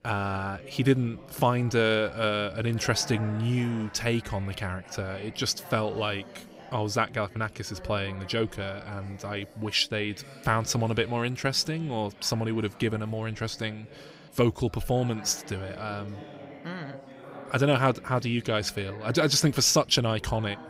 he didn't find a, a an interesting new take on the character. It just felt like. Oh, Zach Galifianakis is playing the Joker, and I wish they'd found someone a bit more interesting, or somebody would have given a more interesting vocal performance to do it. Um, mm. I don't know how. How do you guys feel? I, I just think for such an iconic